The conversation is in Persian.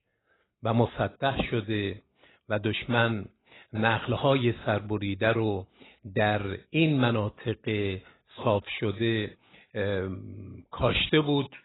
و مسطح شده و دشمن نقلهای های سربریده رو در این مناطق صاف شده کاشته بود